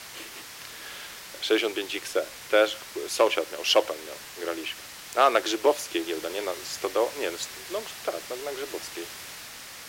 65XE. Też sąsiad miał. Chopin miał. Graliśmy. A, na Grzybowskiej giełdę, nie? Na do stodo... Nie. No tak, na, na Grzybowskiej.